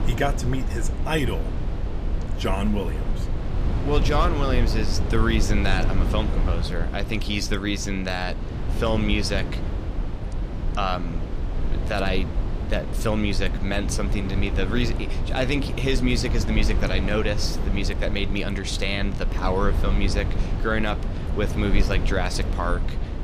He got to meet his idol, John Williams, well, John Williams is the reason that I'm a film composer. I think he's the reason that film music um that i that film music meant something to me the reason, I think his music is the music that I noticed the music that made me understand the power of film music growing up with movies like Jurassic Park.